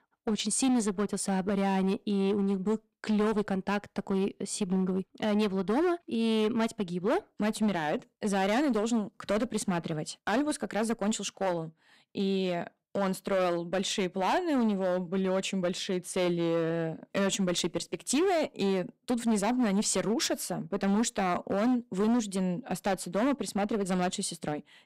очень сильно заботился об Ариане, и у них был клевый контакт такой сиблинговый, не было дома, и мать погибла. Мать умирает. За Арианой должен кто-то присматривать. Альбус как раз закончил школу, и он строил большие планы, у него были очень большие цели и очень большие перспективы. И тут внезапно они все рушатся, потому что он вынужден остаться дома, присматривать за младшей сестрой.